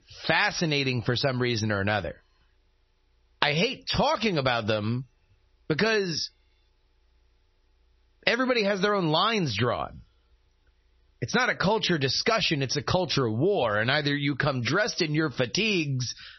fascinating for some reason or another. I hate talking about them because everybody has their own lines drawn. It's not a culture discussion, it's a culture war. And either you come dressed in your fatigues,